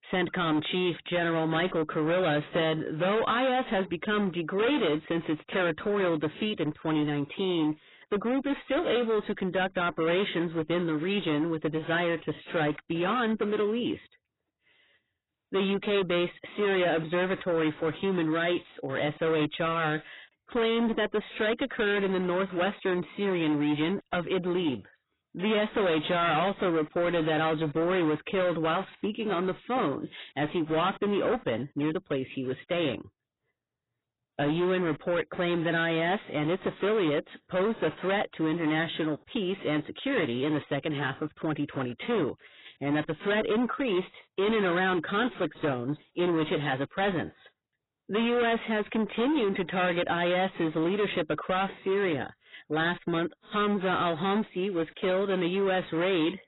CENTCOM chief General Michael Carilla said though IS has become degraded since its territorial defeat in 2019, the group is still able to conduct operations within the region with a desire to strike beyond the Middle East. The UK-based Syria Observatory for Human Rights or SOHR Claimed that the strike occurred in the northwestern Syrian region of Idlib. The SOHR also reported that Al Jabouri was killed while speaking on the phone as he walked in the open near the place he was staying. A UN report claimed that IS and its affiliates posed a threat to international peace and security in the second half of 2022, and that the threat increased in and around conflict zones in which it has a presence. The US has continued to target IS's leadership across Syria. Last month, Hamza Al-Hamsi was killed in a US raid,